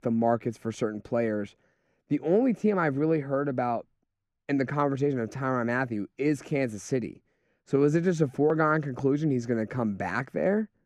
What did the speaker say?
the markets for certain players. The only team I've really heard about in the conversation of Tyron Matthew is Kansas City. So is it just a foregone conclusion he's going to come back there?